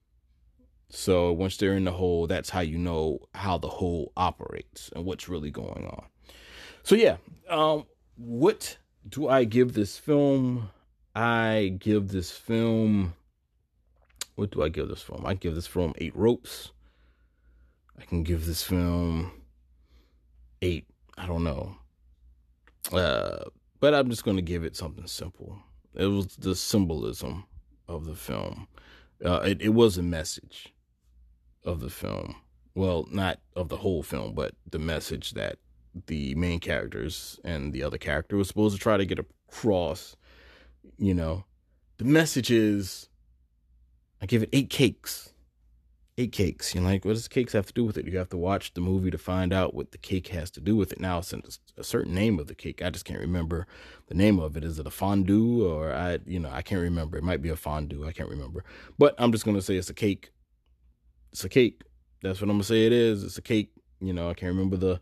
so once they're in the hole that's how you know how the hole operates and what's really going on so yeah um what do i give this film i give this film what do i give this film i give this film eight ropes I can give this film eight. I don't know. Uh, but I'm just going to give it something simple. It was the symbolism of the film. Uh, it, it was a message of the film. Well, not of the whole film, but the message that the main characters and the other character was supposed to try to get across. You know, the message is I give it eight cakes eight cakes you're like what does the cakes have to do with it you have to watch the movie to find out what the cake has to do with it now since a certain name of the cake i just can't remember the name of it is it a fondue or i you know i can't remember it might be a fondue i can't remember but i'm just gonna say it's a cake it's a cake that's what i'm gonna say it is it's a cake you know i can't remember the